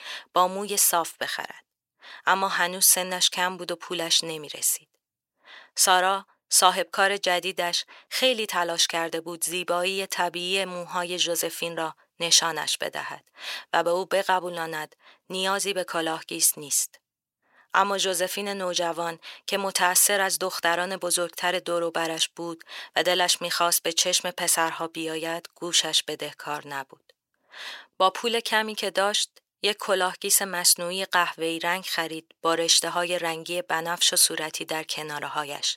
با موی صاف بخرد اما هنوز سنش کم بود و پولش نمی رسید سارا صاحب کار جدیدش خیلی تلاش کرده بود زیبایی طبیعی موهای جوزفین را نشانش بدهد و به او بقبولاند نیازی به کلاهگیس نیست اما جوزفین نوجوان که متأثر از دختران بزرگتر دور برش بود و دلش میخواست به چشم پسرها بیاید گوشش بدهکار نبود با پول کمی که داشت یک کلاهگیس مصنوعی قهوه‌ای رنگ خرید با رشته های رنگی بنفش و صورتی در کنارهایش